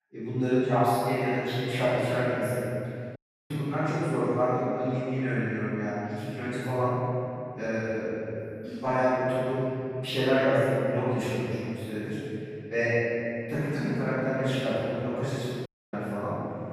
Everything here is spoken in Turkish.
e bunların jump scare ya da cheap shot içermemesi. Bütün bunlar çok zor. Ben de hı. bunları yeni yeni öğreniyorum yani bir iki gün önce falan e, bayağı bir oturdum, bir şeyler yazdım, bir blok yaşıyordum çünkü bir süredir. Ve takır takır karakterler çıkarttım. O blokaj açıldı birden bir falan.